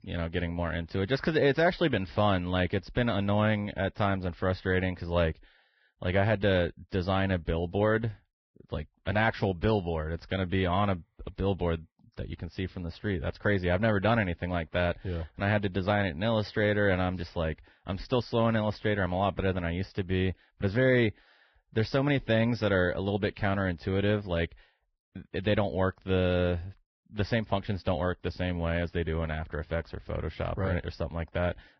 you know getting more into it just because it's actually been fun like it's been annoying at times and frustrating because like, like i had to design a billboard like an actual billboard it's gonna be on a, a billboard that you can see from the street that's crazy i've never done anything like that yeah. and i had to design it in illustrator and i'm just like i'm still slow in illustrator i'm a lot better than i used to be but it's very there's so many things that are a little bit counterintuitive like they don't work the the same functions don't work the same way as they do in After Effects or Photoshop right. or something like that.